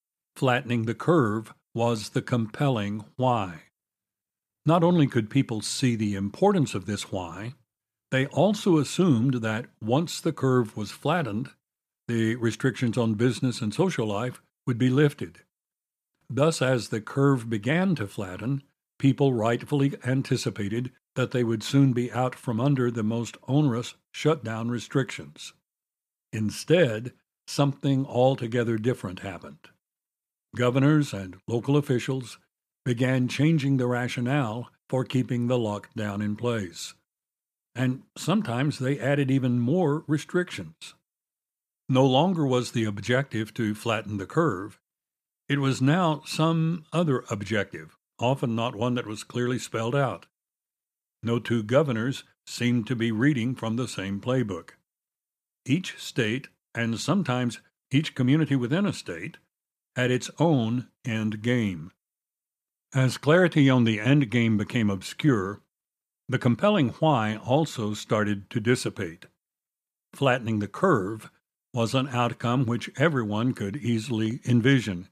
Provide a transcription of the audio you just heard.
Flattening the curve was the compelling why. Not only could people see the importance of this why, they also assumed that once the curve was flattened, the restrictions on business and social life would be lifted. Thus, as the curve began to flatten, people rightfully anticipated that they would soon be out from under the most onerous shutdown restrictions. Instead, something altogether different happened. Governors and local officials Began changing the rationale for keeping the lockdown in place. And sometimes they added even more restrictions. No longer was the objective to flatten the curve, it was now some other objective, often not one that was clearly spelled out. No two governors seemed to be reading from the same playbook. Each state, and sometimes each community within a state, had its own end game. As clarity on the end game became obscure, the compelling why also started to dissipate. Flattening the curve was an outcome which everyone could easily envision.